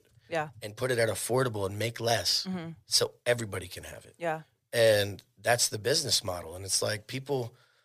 yeah. and put it at affordable and make less mm-hmm. so everybody can have it yeah and that's the business model and it's like people